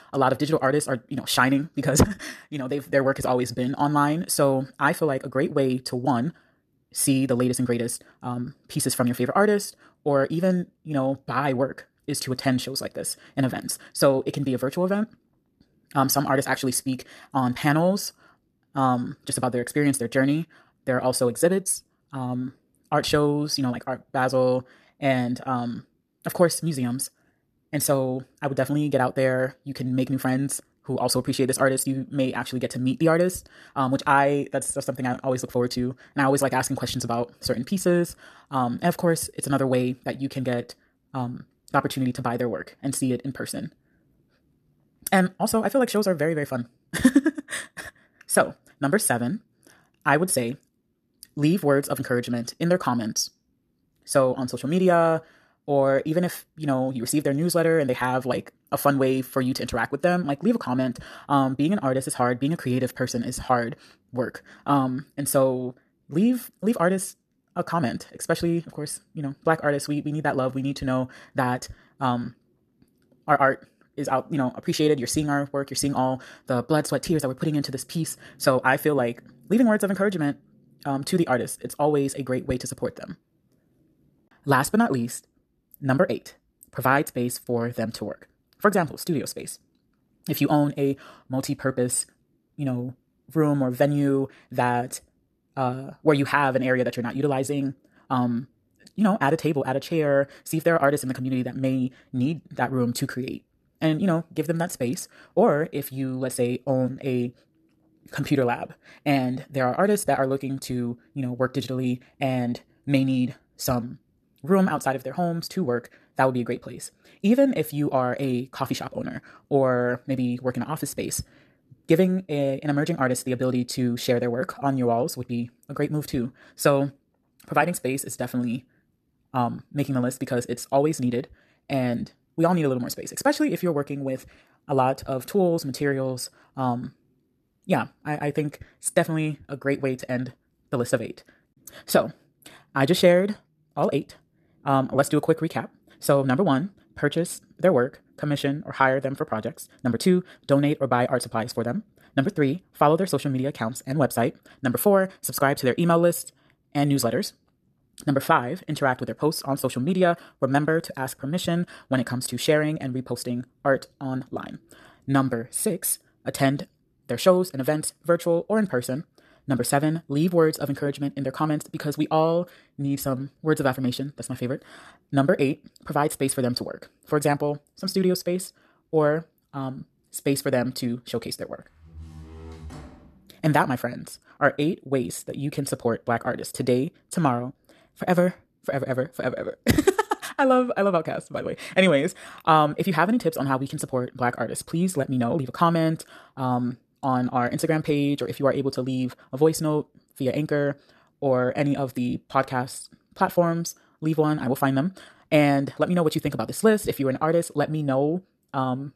A lot of digital artists are you know shining because you know they've their work has always been online. So I feel like a great way to one see the latest and greatest um, pieces from your favorite artist, or even, you know, buy work. Is to attend shows like this and events. So it can be a virtual event. Um, some artists actually speak on panels, um, just about their experience, their journey. There are also exhibits, um, art shows. You know, like Art Basel, and um, of course museums. And so I would definitely get out there. You can make new friends who also appreciate this artist. You may actually get to meet the artist, um, which I, that's something I always look forward to. And I always like asking questions about certain pieces. Um, and of course, it's another way that you can get um, the opportunity to buy their work and see it in person. And also, I feel like shows are very, very fun. So, number seven, I would say leave words of encouragement in their comments. So, on social media, or even if you know you receive their newsletter and they have like a fun way for you to interact with them, like leave a comment. Um, being an artist is hard, being a creative person is hard work. Um, and so, leave leave artists a comment, especially, of course, you know, Black artists. We, we need that love. We need to know that um, our art is out, you know, appreciated. You're seeing our work. You're seeing all the blood, sweat, tears that we're putting into this piece. So I feel like leaving words of encouragement um, to the artists, it's always a great way to support them. Last but not least, number eight, provide space for them to work. For example, studio space. If you own a multi-purpose, you know, room or venue that, uh, where you have an area that you're not utilizing, um, you know, add a table, add a chair, see if there are artists in the community that may. Need that room to create and you know, give them that space. Or if you, let's say, own a computer lab and there are artists that are looking to you know work digitally and may need some room outside of their homes to work, that would be a great place, even if you are a coffee shop owner or maybe work in an office space giving a, an emerging artist the ability to share their work on your walls would be a great move too so providing space is definitely um, making the list because it's always needed and we all need a little more space especially if you're working with a lot of tools materials um, yeah, I, I think it's definitely a great way to end the list of eight. So I just shared all eight. Um, let's do a quick recap. So, number one, purchase their work, commission or hire them for projects. Number two, donate or buy art supplies for them. Number three, follow their social media accounts and website. Number 4, subscribe to their email list and newsletters. Number 5, interact with their posts on social media. Remember to ask permission when it comes to sharing and reposting art online. Number 6, attend their shows and events, virtual or in person. Number 7, leave words of encouragement in their comments because we all Need some words of affirmation. That's my favorite. Number eight, provide space for them to work. For example, some studio space or um, space for them to showcase their work. And that, my friends, are eight ways that you can support Black artists today, tomorrow, forever, forever, ever, forever, ever. I love I love Outcasts. By the way, anyways, um, if you have any tips on how we can support Black artists, please let me know. Leave a comment um, on our Instagram page, or if you are able to leave a voice note via Anchor or any of the podcast platforms, leave one. I will find them and let me know what you think about this list. If you're an artist, let me know. Um